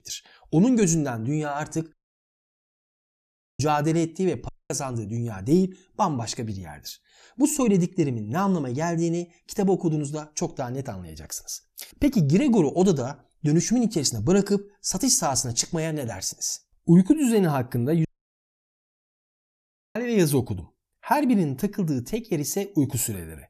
Onun gözünden dünya artık mücadele ettiği ve para kazandığı dünya değil bambaşka bir yerdir bu söylediklerimin ne anlama geldiğini kitabı okuduğunuzda çok daha net anlayacaksınız. Peki Gregor'u odada dönüşümün içerisine bırakıp satış sahasına çıkmaya ne dersiniz? Uyku düzeni hakkında yüzlerce makale ve yazı okudum. Her birinin takıldığı tek yer ise uyku süreleri.